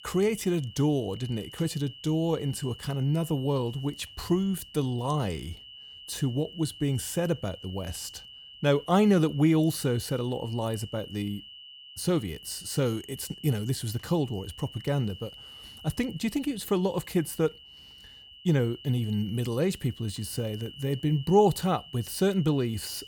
created a door, didn't it? It created a door into a kind of another world which proved the lie. To what was being said about the West. Now, I know that we also said a lot of lies about the Soviets. So, it's, you know, this was the Cold War, it's propaganda. But I think, do you think it was for a lot of kids that, you know, and even middle aged people, as you say, that they'd been brought up with certain beliefs